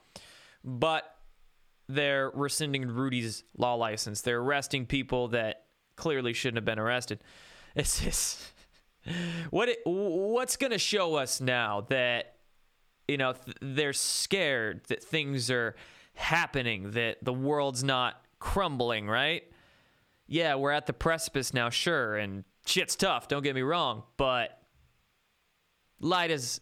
but they're rescinding rudy's law license they're arresting people that clearly shouldn't have been arrested it's just what it what's gonna show us now that you know they're scared that things are happening that the world's not crumbling, right? Yeah, we're at the precipice now, sure, and shit's tough, don't get me wrong, but light is